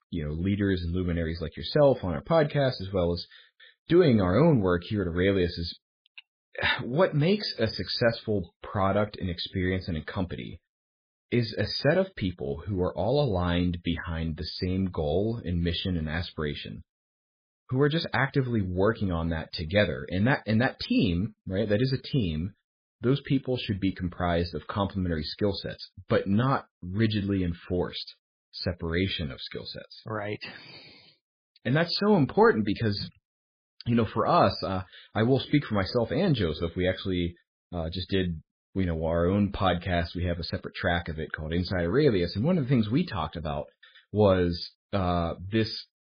you know leaders and luminaries like yourself on our podcast as well as doing our own work here at Aurelius is what makes a successful product and experience and a company is a set of people who are all aligned behind the same goal and mission and aspiration who are just actively working on that together and that and that team right that is a team those people should be comprised of complementary skill sets, but not rigidly enforced separation of skill sets. Right. And that's so important because, you know, for us, uh, I will speak for myself and Joe. So if we actually uh, just did, you know, our own podcast, we have a separate track of it called Inside Aurelius. And one of the things we talked about was uh, this